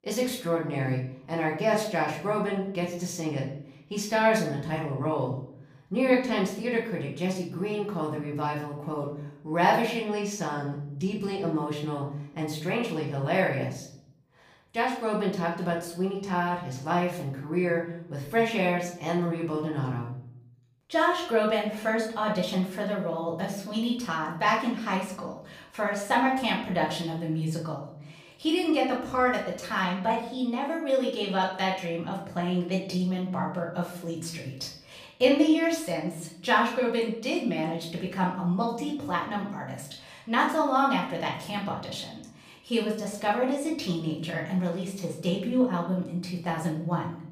is extraordinary and our guest Josh Groban gets to sing it. He stars in the title role. New York Times theater critic Jesse Green called the revival, quote, "ravishingly sung, deeply emotional, and strangely hilarious." Josh Groban talked about Sweeney Todd, his life and career with fresh airs and Maria Baldonato. Josh Groban first auditioned for the role of Sweeney Todd back in high school for a summer camp production of the musical. He didn't get the part at the time, but he never really gave up that dream of playing the Demon Barber of Fleet Street. In the years since, Josh Groban did manage to become a multi-platinum artist. Not so long after that camp audition, he was discovered as a teenager and released his debut album in 2001.